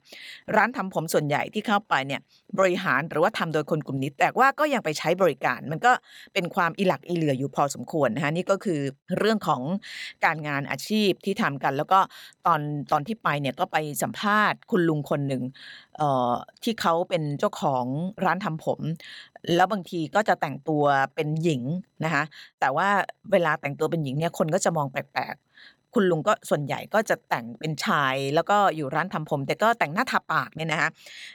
ร้านทำผมส่วนใหญ่ที่เข้าไปเนี่ยบริหารหรือว่าทำโดยคนกลุ่มนี้แต่ว่าก็ยังไปใช้บริการมันก็เป็นความอิหลักอิเหลืออยู่พอสมควรนะคะนี่ก็คือเรื่องของการงานอาชีพที่ทำกันแล้วก็ตอนตอนที่ไปเนี่ยก็ไปสัมภาษณ์คุณลุงคนหนึ่งที่เขาเป็นเจ้าของร้านทำผมแล้วบางทีก็จะแต่งตัวเป็นหญิงนะคะแต่ว่าเวลาแต่งตัวเป็นหญิงเนี่ยคนก็จะมองแปลกคุณลุงก็ส่วนใหญ่ก็จะแต่งเป็นชายแล้วก็อยู่ร้านทําผมแต่ก็แต่งหน้าทาปากเนี่ยนะฮะ